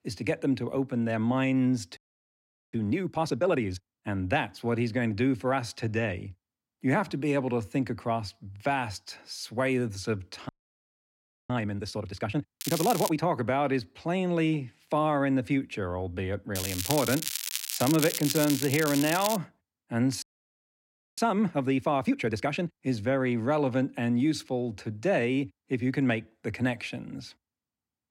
is to get them to open their minds to new possibilities. And that's what he's going to do for us today. You have to be able to think across vast swathes of time in this sort of discussion, because a lot of what we talk about is plainly far in the future, albeit really important. Some of it concerns the here and now, and some of the far future discussion is very relevant and useful today if you can make the connections.